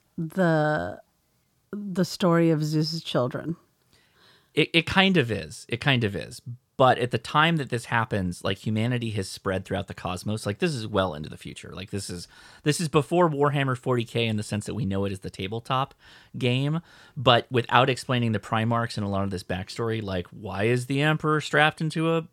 the the story of Zeus's children? It it kind of is. It kind of is. But at the time that this happens, like humanity has spread throughout the cosmos, like this is well into the future. Like this is this is before Warhammer 40k in the sense that we know it as the tabletop game. But without explaining the Primarchs and a lot of this backstory, like why is the Emperor strapped into a